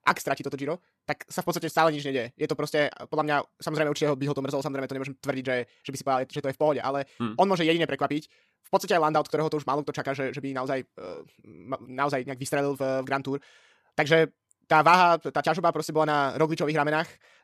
ak stratí toto Giro, tak sa v podstate stále nič nedie. Je to proste, podľa mňa, samozrejme, určite by ho to mrzelo, samozrejme, to nemôžem tvrdiť, že, že by si povedal, že to je v pohode, ale hmm. on môže jedine prekvapiť. V podstate aj Landa, od ktorého to už málo kto čaká, že, že by naozaj naozaj nejak vystrelil v, v Grand Tour. Takže tá váha, tá ťažoba proste bola na Rogličových ramenách